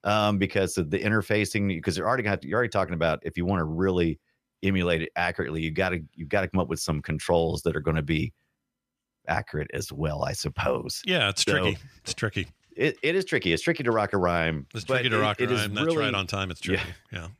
um, because of the interfacing. Because you're, you're already talking about if you want to really emulate it accurately, you got to you got to come up with some controls that are going to be accurate as well. I suppose. Yeah, it's so, tricky. It's tricky. It, it is tricky. It's tricky to rock a rhyme. It's tricky to rock a it, it it rhyme. Is That's really, right on time. It's tricky. Yeah.